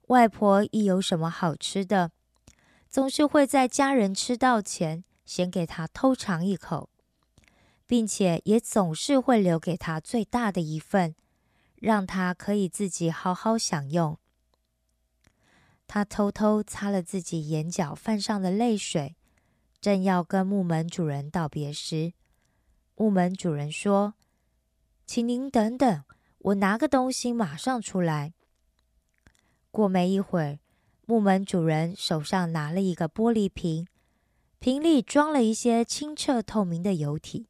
外婆一有什么好吃的，总是会在家人吃到前，先给他偷尝一口，并且也总是会留给他最大的一份，让他可以自己好好享用。他偷偷擦了自己眼角泛上的泪水，正要跟木门主人道别时，木门主人说：“请您等等，我拿个东西马上出来。”过没一会儿，木门主人手上拿了一个玻璃瓶，瓶里装了一些清澈透明的油体